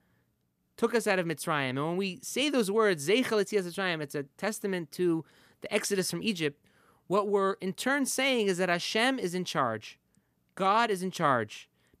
took us out of Mitzrayim. and when we say those words it's a testament to the exodus from egypt what we're in turn saying is that Hashem is in charge god is in charge